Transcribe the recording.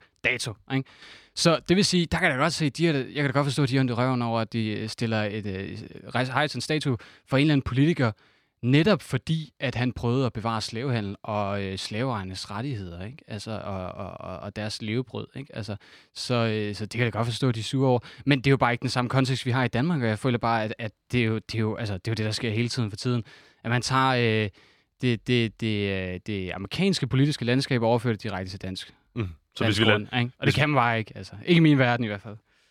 Dato, ikke? Så det vil sige, der kan jeg også se, de her, jeg kan da godt forstå, at de er under over, at de stiller et rejsehej til en statue for en eller anden politiker, Netop fordi, at han prøvede at bevare slavehandel og øh, slaveegnes rettigheder ikke? Altså, og, og, og deres levebrød. Ikke? Altså, så, øh, så det kan jeg godt forstå, de suger år. Men det er jo bare ikke den samme kontekst, vi har i Danmark. Og jeg føler bare, at, at det er jo det er jo, altså, det, er jo det der sker hele tiden for tiden. At man tager øh, det, det, det, det, det amerikanske politiske landskab og overfører det direkte til dansk. Mm. Så, dansk hvis vi lad... grund, ikke? Og hvis... det kan man bare ikke. Altså. Ikke i min verden i hvert fald